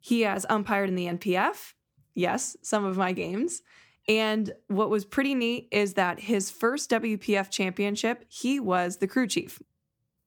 he has umpired in the n.p.f yes some of my games and what was pretty neat is that his first w.p.f championship he was the crew chief